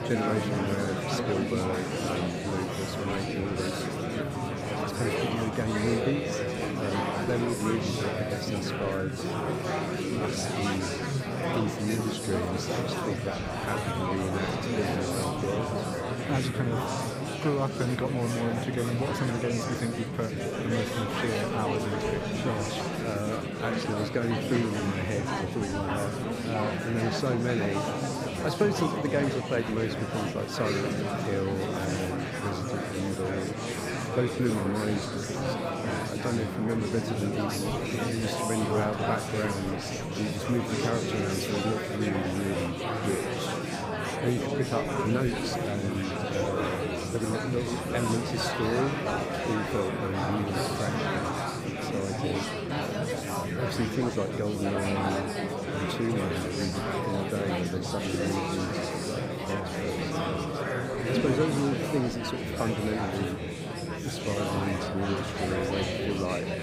generation where Spielberg and Lucas were making all those sort of, I suppose, video game movies. Uh, they're all the movies that I guess inspired... Us in into the industry and started to think about like how could you reenact being in those worlds. As you kind of grew up and got more and more into gaming, what are some of the games that you think you've put the most kind of sheer hours into? Gosh, uh actually, I was going through them in my head because I thought you might ask, uh, and there were so many. I suppose the games I played the most were things like Silent Hill and Resident Evil. Those blew my minds because i don't know if you remember resident evil i think they used to render out the backgrounds and you just moved the character around so they looked really really rich and you could pick up notes and uh, there were little elements of story that all felt very new and fresh and exciting obviously things like golden eye and, and tomb raider even back in the day where they suddenly moved into sort of like first person i suppose those are all the things that sort of fundamentally Inspired you into the industry, or made you feel like